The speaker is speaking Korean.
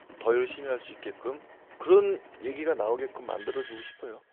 열심히 할수 있게끔 그런 얘기가 나오게끔 만들어주고 싶어요.